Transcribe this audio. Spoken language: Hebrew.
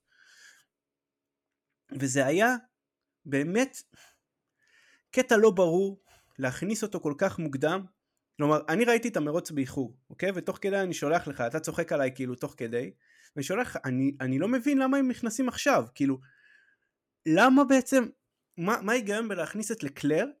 וזה היה באמת קטע לא ברור. להכניס אותו כל כך מוקדם, כלומר אני ראיתי את המרוץ באיחור, אוקיי? ותוך כדי אני שולח לך, אתה צוחק עליי כאילו תוך כדי, ואני שולח, אני, אני לא מבין למה הם נכנסים עכשיו, כאילו, למה בעצם, מה ההיגיון בלהכניס את לקלר